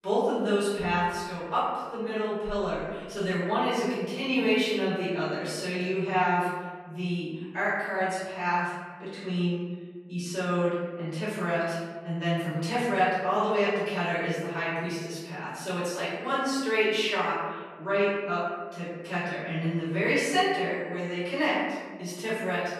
both of those paths go up the middle pillar. So there one is a continuation of the other. So you have the art card's path between Esod and Tiferet, and then from Tiferet all the way up to Keter is the high priestess path. So it's like one straight shot right up to Keter. And in the very center where they connect is Tiferet,